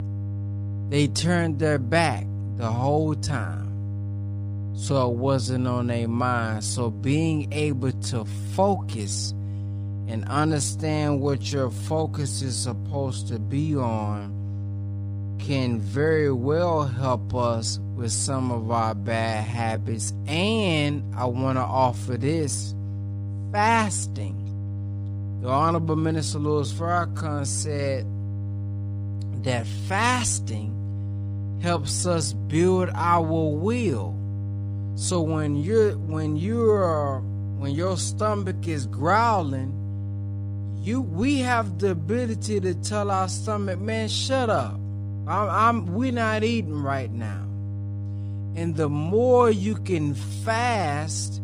They turned their back the whole time. So it wasn't on their mind. So being able to focus and understand what your focus is supposed to be on can very well help us with some of our bad habits. And I want to offer this fasting. The Honorable Minister Louis Farrakhan said that fasting helps us build our will. So when you're, when you are, when your stomach is growling, you, we have the ability to tell our stomach man shut up I'm, I'm, we're not eating right now and the more you can fast